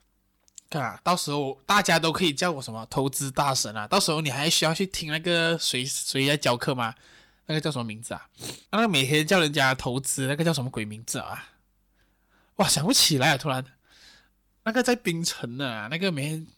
！啊，到时候大家都可以叫我什么投资大神啊！到时候你还需要去听那个谁谁在教课吗？那个叫什么名字啊？那个每天叫人家投资，那个叫什么鬼名字啊？哇，想不起来啊！突然，那个在槟城呢、啊，那个每天